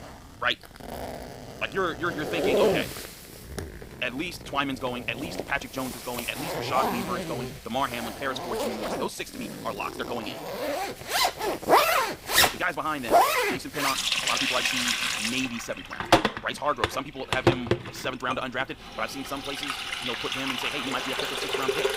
right like you're you're you're thinking, okay. At least Twyman's going. At least Patrick Jones is going. At least Rashad Weaver is going. Damar Hamlin, Paris Ford, Jimmy Morrissey. Those six to me are locks. They're going in. The guys behind them, Jason Pennant. A lot of people I see maybe seventh round. Bryce Hargrove. Some people have him seventh round to undrafted, but I've seen some places. You know, put him and say, "Hey, he might be a fifth or sixth round pick."